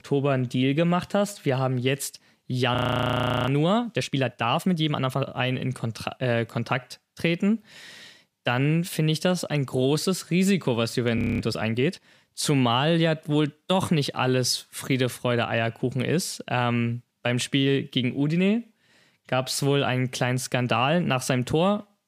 einen Deal gemacht hast. Wir haben jetzt Januar, der Spieler darf mit jedem anderen Verein in Kontra- äh, Kontakt treten. Dann finde ich das ein großes Risiko, was Juventus eingeht. Zumal ja wohl doch nicht alles Friede, Freude, Eierkuchen ist. Ähm, beim Spiel gegen Udine gab es wohl einen kleinen Skandal nach seinem Tor.